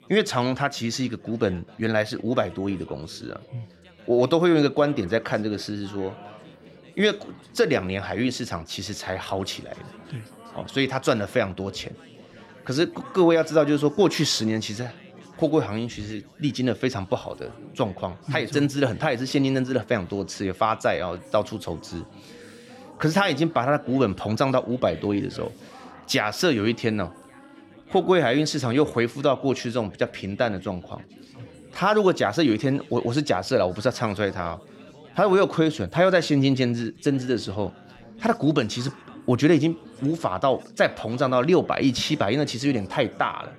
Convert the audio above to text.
因为长隆它其实是一个股本原来是五百多亿的公司啊，嗯、我我都会用一个观点在看这个事，是说，因为这两年海运市场其实才好起来的，对，好，所以它赚了非常多钱。可是各位要知道，就是说过去十年其实货柜行业其实历经了非常不好的状况，它也增资了很，它也是现金增资了非常多次，也发债啊到处筹资。可是他已经把他的股本膨胀到五百多亿的时候，假设有一天呢、啊，货柜海运市场又回复到过去这种比较平淡的状况，他如果假设有一天，我我是假设了，我不是要唱衰他，他我有亏损，他又在现金兼资增资的时候，他的股本其实我觉得已经无法到再膨胀到六百亿、七百亿，那其实有点太大